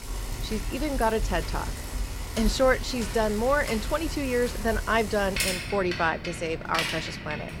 She's even got a TED Talk. In short, she's done more in 22 years than I've done in 45 to save our precious planet.